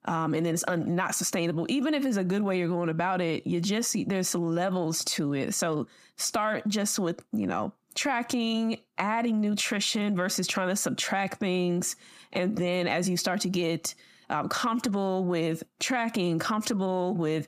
um, and then it's un- not sustainable even if it's a good way you're going about it you just see there's levels to it so start just with you know tracking Adding nutrition versus trying to subtract things. And then, as you start to get um, comfortable with tracking, comfortable with